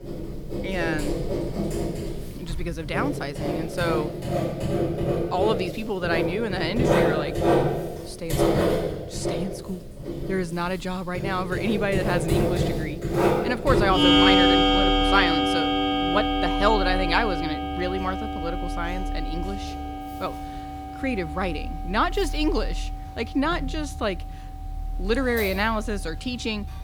And just because of downsizing. And so all of these people that I knew in that industry were like, stay in school. Just stay in school. There is not a job right now for anybody that has an English degree. And, of course, I also minored in political science. So what the hell did I think I was going to – really, Martha, political science and English? Well – Creative writing, not just English, like not just like literary analysis or teaching.